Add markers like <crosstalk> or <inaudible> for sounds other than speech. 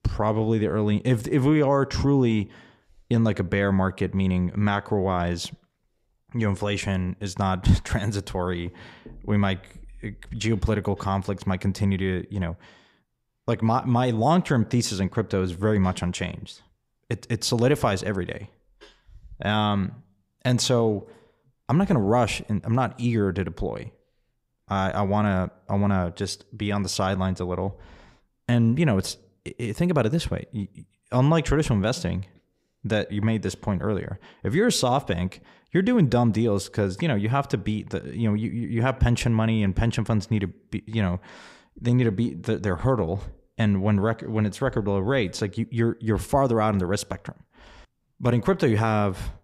probably the early. If if we are truly in like a bear market, meaning macro wise, you know, inflation is not <laughs> transitory, we might. Geopolitical conflicts might continue to, you know, like my my long term thesis in crypto is very much unchanged. It it solidifies every day, um, and so I'm not gonna rush and I'm not eager to deploy. I I wanna I wanna just be on the sidelines a little, and you know, it's it, think about it this way. Unlike traditional investing that you made this point earlier. If you're a soft bank, you're doing dumb deals because, you know, you have to beat the, you know, you, you have pension money and pension funds need to be, you know, they need to beat the, their hurdle. And when rec- when it's record low rates, like you you're you're farther out in the risk spectrum. But in crypto you have